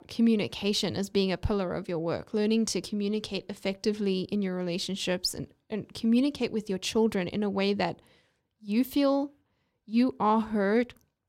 communication as being a pillar of your work, learning to communicate effectively in your relationships and, and communicate with your children in a way that you feel you are heard,